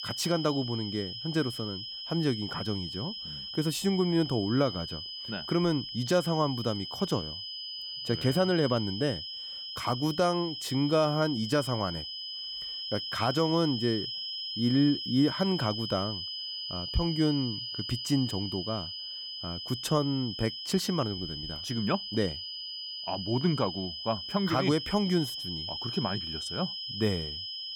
같이 간다고 보는 게 현재로서는 합리적인 가정이죠 네. 그래서 시중 금리는 더 올라가죠 네. 그러면 이자 상환 부담이 커져요 제가 그래. 계산을 해봤는데 가구당 증가한 이자 상환액 그러니까 가정은 이제 일한 가구당 평균 그 빚진 정도가 아, 9,170만 원 정도 됩니다. 지금요? 네. 아, 모든 가구가 평균이? 가구의 평균 수준이 아, 그렇게 많이 빌렸어요? 네.